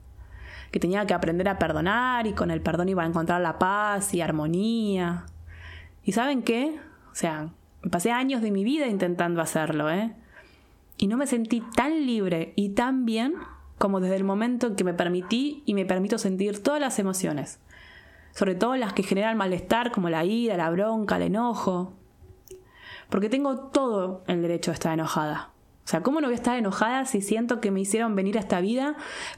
que tenía que aprender a perdonar y con el perdón iba a encontrar la paz y armonía. Y saben qué? O sea, me pasé años de mi vida intentando hacerlo, ¿eh? Y no me sentí tan libre y tan bien como desde el momento en que me permití y me permito sentir todas las emociones, sobre todo las que generan malestar, como la ira, la bronca, el enojo. Porque tengo todo el derecho a estar enojada. O sea, ¿cómo no voy a estar enojada si siento que me hicieron venir a esta vida